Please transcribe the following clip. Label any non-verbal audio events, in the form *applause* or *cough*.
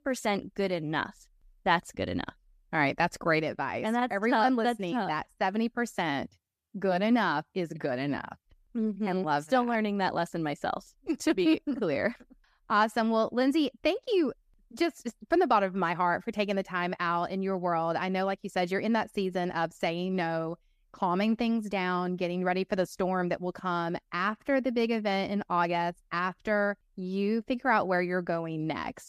70% good enough, that's good enough. All right. That's great advice. And that's For everyone tough, listening that's that 70% good enough is good enough. Mm-hmm. and love still that. learning that lesson myself to be *laughs* clear awesome well lindsay thank you just, just from the bottom of my heart for taking the time out in your world i know like you said you're in that season of saying no calming things down getting ready for the storm that will come after the big event in august after you figure out where you're going next.